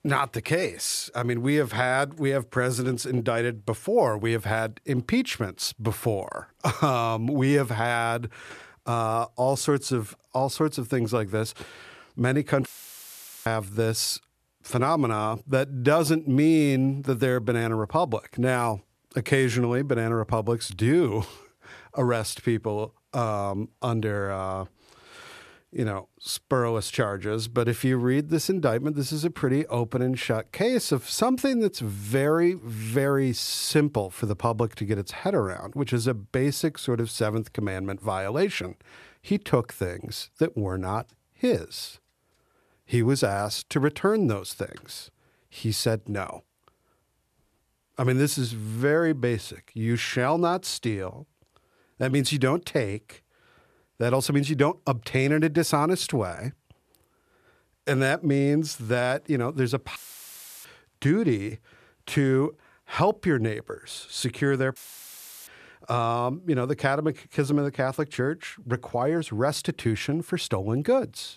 not the case. I mean, we have had we have presidents indicted before. We have had impeachments before. Um, we have had. Uh, all sorts of all sorts of things like this. Many countries have this phenomena. That doesn't mean that they're banana republic. Now, occasionally, banana republics do arrest people um, under. Uh, you know, spurious charges. But if you read this indictment, this is a pretty open and shut case of something that's very, very simple for the public to get its head around, which is a basic sort of seventh commandment violation. He took things that were not his, he was asked to return those things. He said no. I mean, this is very basic. You shall not steal. That means you don't take. That also means you don't obtain in a dishonest way, and that means that you know there's a positive duty to help your neighbors secure their Um, you know the catechism of the Catholic Church requires restitution for stolen goods.